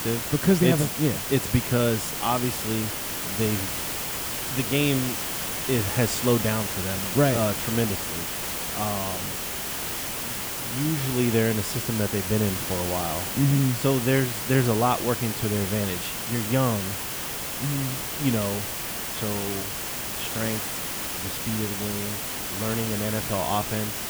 Because they it's, have, a, yeah. It's because obviously they've the game it has slowed down for them, right? Uh, tremendously. Um, usually they're in a system that they've been in for a while, mm-hmm. so there's there's a lot working to their advantage. You're young, mm-hmm. you know, so strength, the speed of the game, learning an NFL offense